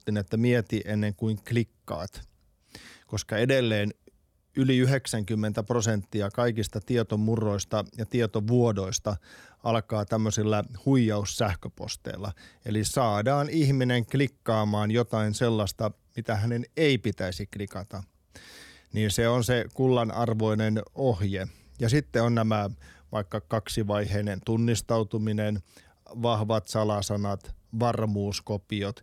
että mieti ennen kuin klikkaat, koska edelleen. Yli 90 prosenttia kaikista tietomurroista ja tietovuodoista alkaa tämmöisellä huijaussähköposteella. Eli saadaan ihminen klikkaamaan jotain sellaista, mitä hänen ei pitäisi klikata. Niin se on se kullan arvoinen ohje. Ja sitten on nämä vaikka kaksivaiheinen tunnistautuminen, vahvat salasanat, varmuuskopiot.